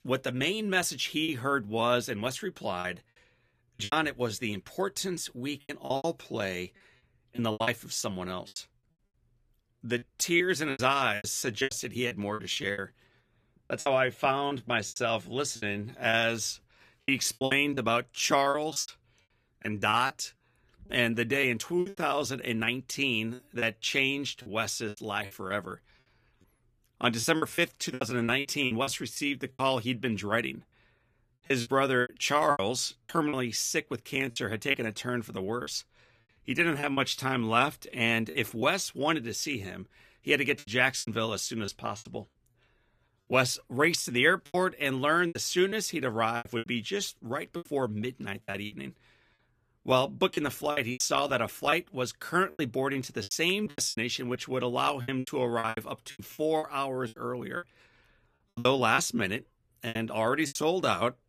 what the main message he heard was, and Wes replied, "John, it was the importance we can all play in the life of someone else. The tears in his eyes suggested he had more to share. That's how I found myself listening as he explained about Charles and Dot and the day in 2019 that changed Wes's life forever. On December 5th, 2019, Wes received the call he'd been dreading. His brother Charles, terminally sick with cancer, had taken a turn for the worse. He didn't have much time left, and if Wes wanted to see him, he had to get to Jacksonville as soon as possible. Wes raced to the airport and learned the soonest he'd arrive would be just right before midnight that evening. While booking the flight, he saw that a flight was currently boarding to the same destination, which would allow him to arrive up to four hours earlier. Although last minute and already sold out